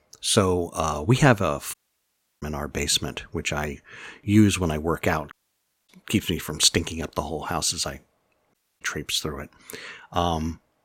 so uh, we have a full bathroom in our basement which i use when i work out because keeps me from stinking up the whole house as i trapes through it um,